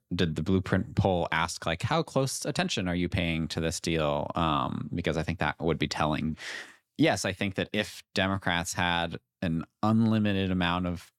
Did the Blueprint poll ask like how close attention are you paying to this deal? Um, because I think that would be telling. Yes, I think that if Democrats had an unlimited amount of